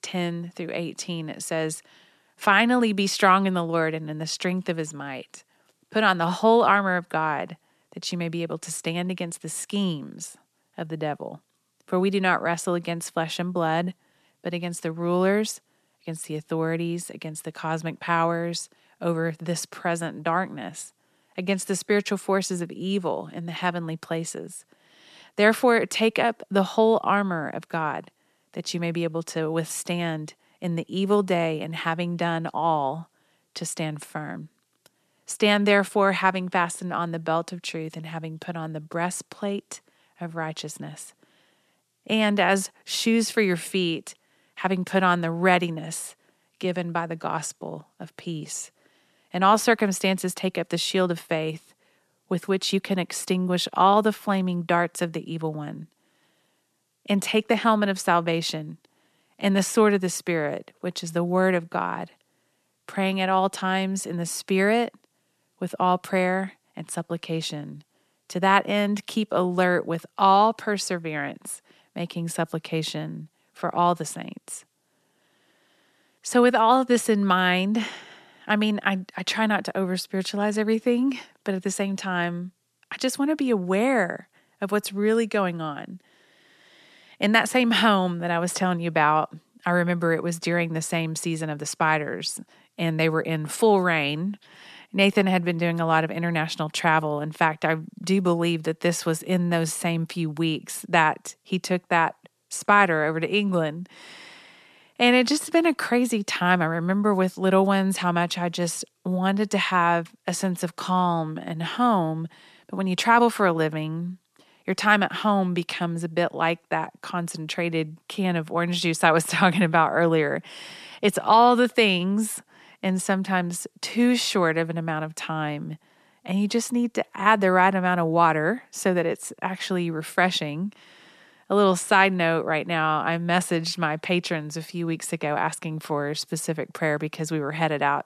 10 through 18, it says, Finally, be strong in the Lord and in the strength of his might. Put on the whole armor of God that you may be able to stand against the schemes of the devil. For we do not wrestle against flesh and blood, but against the rulers. Against the authorities, against the cosmic powers over this present darkness, against the spiritual forces of evil in the heavenly places. Therefore, take up the whole armor of God, that you may be able to withstand in the evil day, and having done all, to stand firm. Stand therefore, having fastened on the belt of truth, and having put on the breastplate of righteousness, and as shoes for your feet having put on the readiness given by the gospel of peace and all circumstances take up the shield of faith with which you can extinguish all the flaming darts of the evil one and take the helmet of salvation and the sword of the spirit which is the word of god praying at all times in the spirit with all prayer and supplication to that end keep alert with all perseverance making supplication For all the saints. So, with all of this in mind, I mean, I I try not to over spiritualize everything, but at the same time, I just want to be aware of what's really going on. In that same home that I was telling you about, I remember it was during the same season of the spiders, and they were in full rain. Nathan had been doing a lot of international travel. In fact, I do believe that this was in those same few weeks that he took that. Spider over to England. And it just has been a crazy time. I remember with little ones how much I just wanted to have a sense of calm and home. But when you travel for a living, your time at home becomes a bit like that concentrated can of orange juice I was talking about earlier. It's all the things and sometimes too short of an amount of time. And you just need to add the right amount of water so that it's actually refreshing. A little side note right now, I messaged my patrons a few weeks ago asking for specific prayer because we were headed out